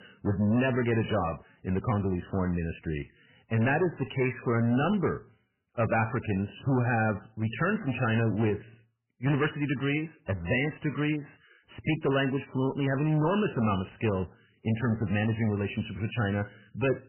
would never get a job in the Congolese foreign ministry and that is the case for a number of Africans who have returned from China with university degrees advanced degrees Speak the language fluently, have an enormous amount of skill in terms of managing relationships with China, but